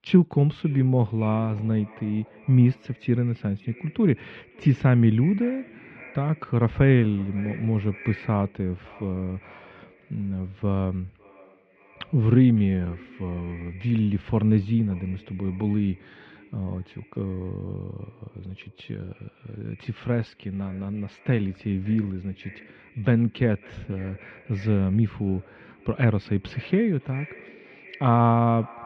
цілком собі могла знайти місце в цій ренесансній культурі. Ті самі люди, так, Рафель м- може писати в в. В Римі в віллі Форнезіна, де ми з тобою були, оці, о, значить, ці фрески на, на, на стелі цієї вілли, значить, бенкет з міфу про ероса і психію. Так? А